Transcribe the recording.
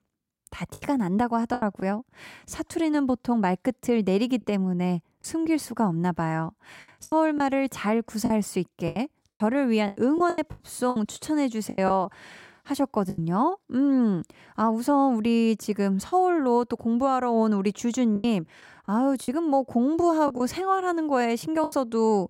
다 티가 난다고 하더라고요 사투리는 보통 말끝을 내리기 때문에 숨길 수가 없나 봐요 서울말을 잘 구사할 수 있게 저를 위한 응원의 팝송 추천해 주세요. 하셨거든요. 음, 아, 우선 우리 지금 서울로 또 공부하러 온 우리 주주님. 아유, 지금 뭐 공부하고 생활하는 거에 신경 써도